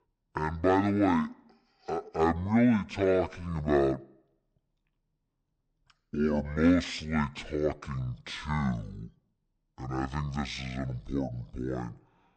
and by the way i'm really talking about or mostly talking to and i think this is an important point